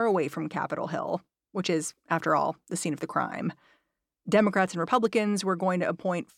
away from Capitol Hill, which is, after all, the scene of the crime. Democrats and Republicans were going to appoint